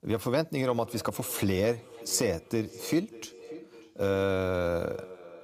Vi har forventninger om at vi skal få flere seter fylt.